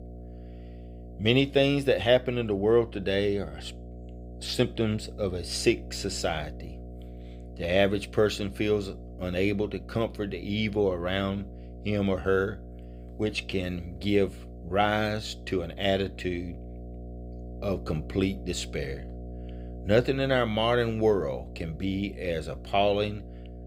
many things that happen in the world today are symptoms of a sick society. The average person feels unable to comfort the evil around him or her, which can give rise to an attitude of complete despair. Nothing in our modern world can be as appalling